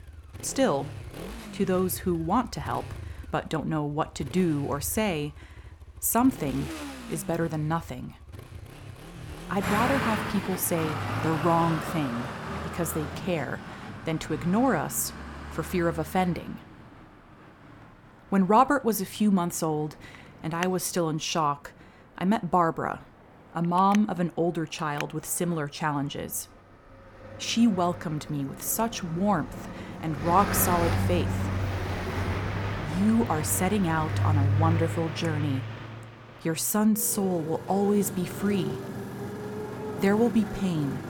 Still, to those who want to help but don't know what to do or say, something is better than nothing. I'd rather have people say the wrong thing because they care than to ignore us for fear of offending. When Robert was a few months old and I was still in shock, I met Barbara, a mom of an older child with similar challenges. She welcomed me with such warmth and rock solid faith. You are setting out on a wonderful journey. Your son's soul will always be free. There will be pain